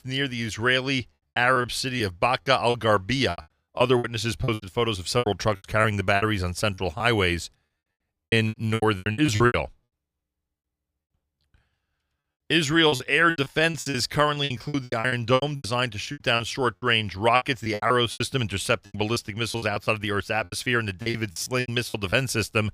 near the israeli arab city of baka al Garbia. other witnesses posted photos of several trucks carrying the batteries on central highways in northern israel Israel's air defenses currently include the Iron Dome, designed to shoot down short range rockets, the Arrow system, intercepting ballistic missiles outside of the Earth's atmosphere, and the David Sling missile defense system,